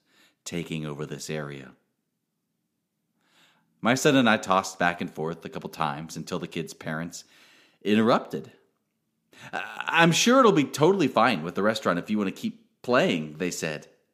taking over this area. My son and I tossed back and forth a couple times until the kid's parents interrupted. I'm sure it'll be totally fine with the restaurant if you want to keep. Playing, they said,